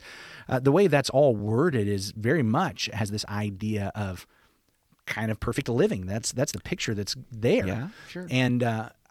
Uh, the way that's all worded is very much has this idea of. Kind of perfect living. That's that's the picture that's there. Yeah, sure. And